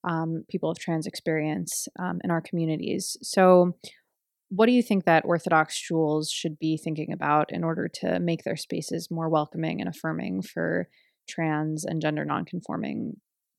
um, people of trans experience um, in our communities. So, what do you think that Orthodox jewels should be thinking about in order to make their spaces more welcoming and affirming for trans and gender nonconforming